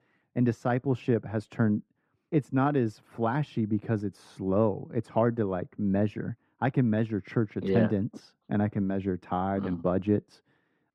and discipleship has turned. It's not as flashy because it's slow. It's hard to like measure. I can measure church attendance, yeah. and I can measure tide oh. and budgets,